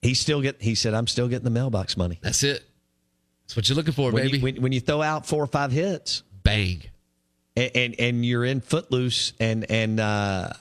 he's still get he said i'm still getting the mailbox money that's it that's what you're looking for when baby you, when, when you throw out four or five hits bang and and, and you're in footloose and and uh, uh, uh